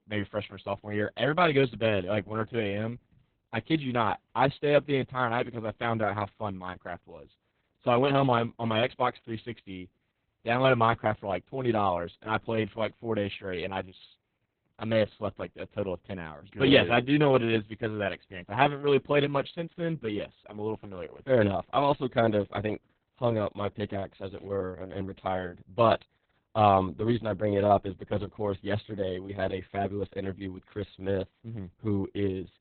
maybe freshman or sophomore year. Everybody goes to bed at like 1 or 2 a.m. I kid you not. I stay up the entire night because I found out how fun Minecraft was. So I went home on my Xbox 360, downloaded Minecraft for like $20, and I played for like four days straight, and I just. I may have slept like a total of 10 hours. Good. But yes, I do know what it is because of that experience. I haven't really played it much since then, but yes, I'm a little familiar with Fair it. Fair enough. I've also kind of, I think, hung up my pickaxe, as it were, and, and retired. But um, the reason I bring it up is because, of course, yesterday we had a fabulous interview with Chris Smith, mm-hmm. who is